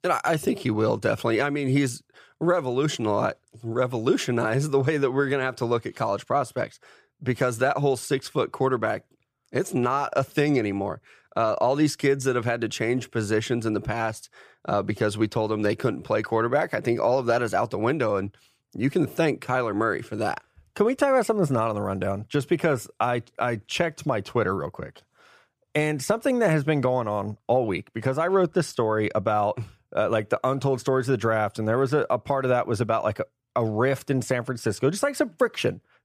And I, I think he will definitely. I mean, he's revolutionized revolutionized the way that we're gonna have to look at college prospects. Because that whole six foot quarterback, it's not a thing anymore. Uh, All these kids that have had to change positions in the past uh, because we told them they couldn't play quarterback, I think all of that is out the window. And you can thank Kyler Murray for that. Can we talk about something that's not on the rundown? Just because I I checked my Twitter real quick and something that has been going on all week, because I wrote this story about uh, like the untold stories of the draft, and there was a a part of that was about like a, a rift in San Francisco, just like some friction